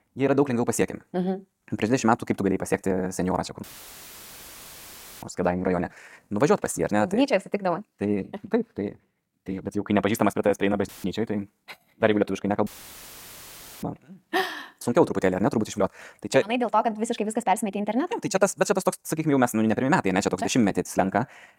jie yra daug lengviau pasiekiami. Mm -hmm. Prieš dešimt metų kaip tu galėjai pasiekti seniorą šio kur nors, kai dain rajone. Nuvažiuoti pas jį, ar ne? Bažnyčia esi tik davot. Taip, taip. Tai, tai, bet jau kai nepažįstamas prie to prieina bažnyčia, tai dar jeigu lettų iškai nekalba. Sunkiau truputėlį ar netruputį išviliuoti. Ne, tai čia... tai ne dėl to, kad visiškai viskas persmeitė internetu. Tai bet šitas toks, sakykime, jau mes, nu, ne pirmie metai, ne, čia toks dešimtmetietis lenka.